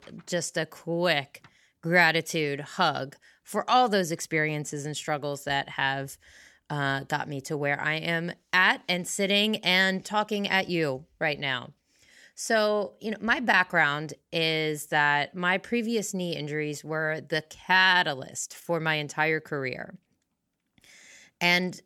just a quick gratitude hug for all those experiences and struggles that have uh, got me to where I am at and sitting and talking at you right now. So, you know, my background is that my previous knee injuries were the catalyst for my entire career. And